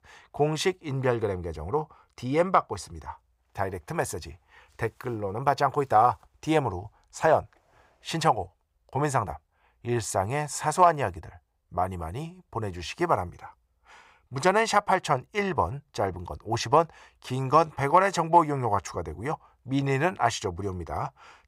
공식 인별그램 계정으로 DM받고 있습니다. 다이렉트 메시지. 댓글로는 받지 않고 있다. DM으로 사연, 신청곡. 고민 상담. 일상의 사소한 이야기들 많이 많이 보내 주시기 바랍니다. 무전은 샤팔천 1번 짧은 건 50원, 긴건 100원의 정보 이용료가 추가되고요. 미니는 아시죠. 무료입니다.